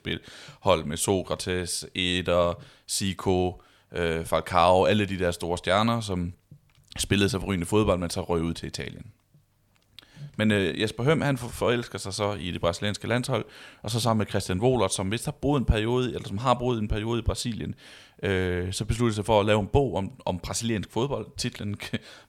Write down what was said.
Hold med Socrates, Eder, Sico, øh, og alle de der store stjerner, som spillede sig forrygende fodbold, men så røg ud til Italien. Men jeg uh, Jesper Høm, han forelsker sig så i det brasilianske landshold, og så sammen med Christian Wohler, som har boet en periode, eller som har boet en periode i Brasilien, uh, så besluttede de sig for at lave en bog om, om brasiliansk fodbold. Titlen